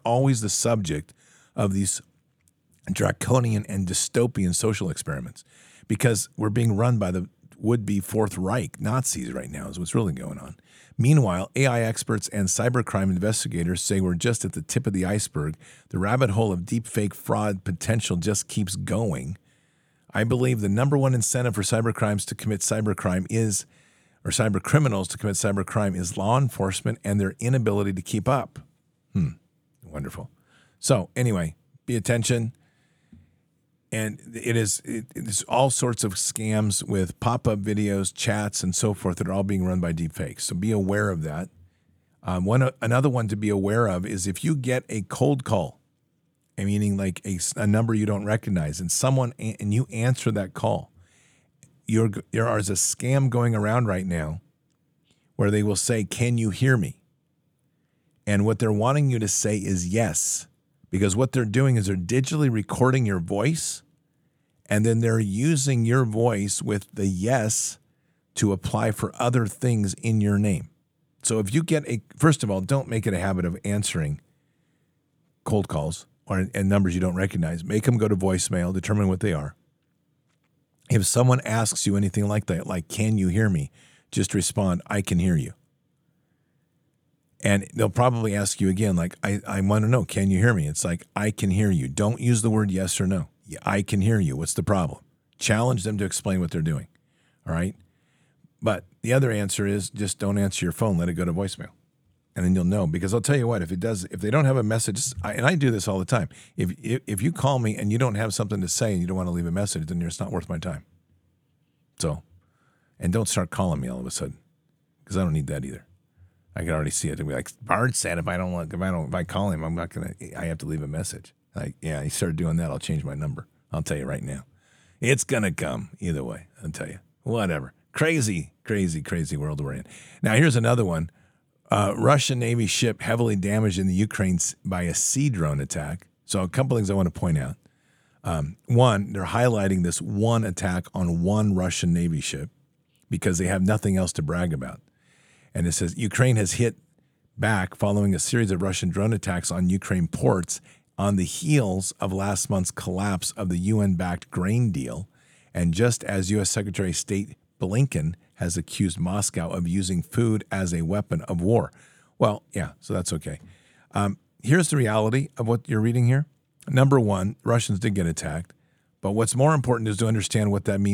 always the subject of these. Draconian and dystopian social experiments because we're being run by the would be Fourth Reich Nazis right now, is what's really going on. Meanwhile, AI experts and cybercrime investigators say we're just at the tip of the iceberg. The rabbit hole of deepfake fraud potential just keeps going. I believe the number one incentive for cybercrimes to commit cybercrime is, or cybercriminals to commit cybercrime is law enforcement and their inability to keep up. Hmm. Wonderful. So, anyway, be attention. And it, is, it is all sorts of scams with pop-up videos, chats, and so forth that are all being run by deep fakes. So be aware of that. Um, one, another one to be aware of is if you get a cold call, meaning like a, a number you don't recognize, and someone and you answer that call, you're, there is a scam going around right now where they will say, "Can you hear me?" And what they're wanting you to say is yes. Because what they're doing is they're digitally recording your voice and then they're using your voice with the yes to apply for other things in your name. So if you get a, first of all, don't make it a habit of answering cold calls and numbers you don't recognize. Make them go to voicemail, determine what they are. If someone asks you anything like that, like, can you hear me? Just respond, I can hear you. And they'll probably ask you again, like, I, I want to know, can you hear me? It's like, I can hear you. Don't use the word yes or no. Yeah, I can hear you. What's the problem? Challenge them to explain what they're doing. All right. But the other answer is just don't answer your phone. Let it go to voicemail. And then you'll know. Because I'll tell you what, if it does, if they don't have a message, I, and I do this all the time. If, if, if you call me and you don't have something to say and you don't want to leave a message, then you're, it's not worth my time. So, and don't start calling me all of a sudden because I don't need that either. I can already see it. To be like Bard said, if I don't, want, if I don't, if I call him, I'm not gonna. I have to leave a message. Like, yeah, he started doing that. I'll change my number. I'll tell you right now, it's gonna come either way. I'll tell you. Whatever. Crazy, crazy, crazy world we're in. Now here's another one. Uh, Russian navy ship heavily damaged in the Ukraine by a sea drone attack. So a couple things I want to point out. Um, one, they're highlighting this one attack on one Russian navy ship because they have nothing else to brag about. And it says Ukraine has hit back following a series of Russian drone attacks on Ukraine ports on the heels of last month's collapse of the UN backed grain deal. And just as US Secretary of State Blinken has accused Moscow of using food as a weapon of war. Well, yeah, so that's okay. Um, here's the reality of what you're reading here number one, Russians did get attacked. But what's more important is to understand what that